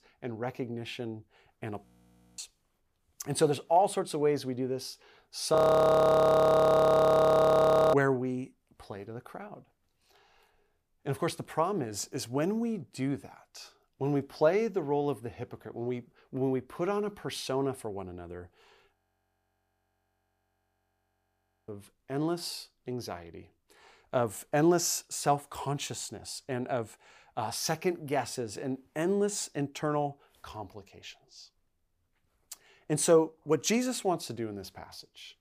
and recognition and applause and so there's all sorts of ways we do this subtle where we play to the crowd and of course the problem is is when we do that when we play the role of the hypocrite when we when we put on a persona for one another of endless anxiety of endless self-consciousness and of uh, second guesses and endless internal complications and so what jesus wants to do in this passage